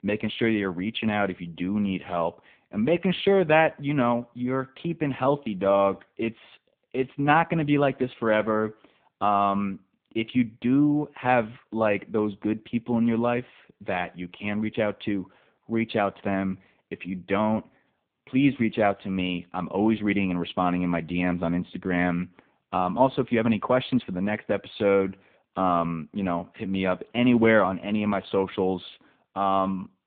making sure that you're reaching out if you do need help and making sure that, you know, you're keeping healthy dog. It's, it's not going to be like this forever. Um, if you do have like those good people in your life that you can reach out to, reach out to them. If you don't, please reach out to me. I'm always reading and responding in my DMs on Instagram. Um, also, if you have any questions for the next episode, um, you know, hit me up anywhere on any of my socials. Um,